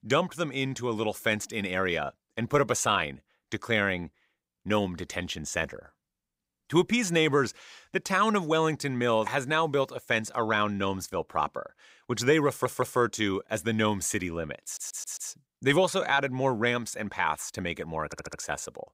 dumped them into a little fenced in area, and put up a sign declaring, Gnome Detention Center. To appease neighbors, the town of Wellington Mills has now built a fence around Gnomesville proper, which they refer to as the Gnome City Limits. They've also added more ramps and paths to make it more accessible.